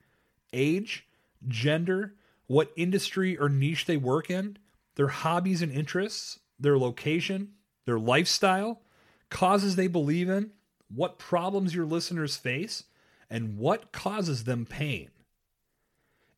Age, gender, what industry or niche they work in, their hobbies and interests, their location, their lifestyle, causes they believe in, what problems your listeners face, and what causes them pain.